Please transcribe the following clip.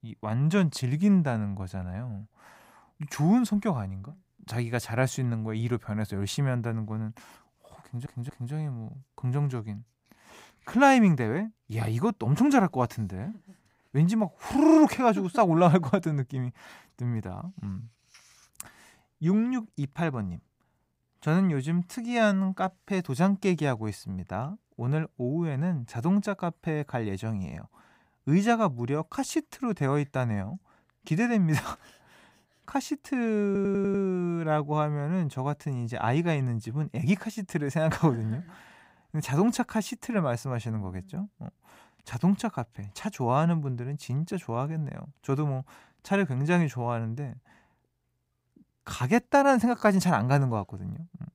이 완전 즐긴다는 거잖아요 좋은 성격 아닌가 자기가 잘할 수 있는 거에 (2로) 변해서 열심히 한다는 거는 어, 굉장히 뭐 긍정적인 클라이밍 대회 야이것 엄청 잘할 것 같은데 왠지 막 후루룩 해가지고 싹 올라갈 것 같은 느낌이 듭니다 음 (6628번님) 저는 요즘 특이한 카페 도장 깨기 하고 있습니다. 오늘 오후에는 자동차 카페에 갈 예정이에요. 의자가 무려 카시트로 되어 있다네요. 기대됩니다. 카시트라고 하면 저 같은 이제 아이가 있는 집은 애기 카시트를 생각하거든요. 자동차 카시트를 말씀하시는 거겠죠. 어. 자동차 카페. 차 좋아하는 분들은 진짜 좋아하겠네요. 저도 뭐 차를 굉장히 좋아하는데 가겠다는 생각까지는 잘안 가는 것 같거든요.